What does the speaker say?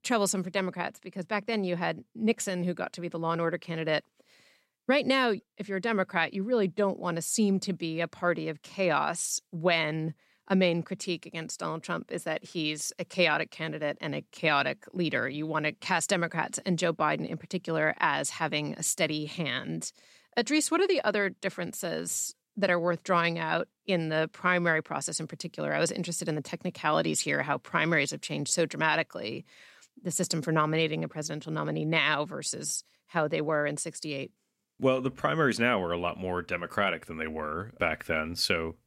troublesome for Democrats, because back then you had Nixon, who got to be the law and order candidate. Right now, if you're a Democrat, you really don't want to seem to be a party of chaos when a main critique against Donald Trump is that he's a chaotic candidate and a chaotic leader. You want to cast Democrats and Joe Biden in particular as having a steady hand. Adris, what are the other differences that are worth drawing out in the primary process in particular? I was interested in the technicalities here, how primaries have changed so dramatically, the system for nominating a presidential nominee now versus how they were in 68? Well, the primaries now are a lot more democratic than they were back then. So,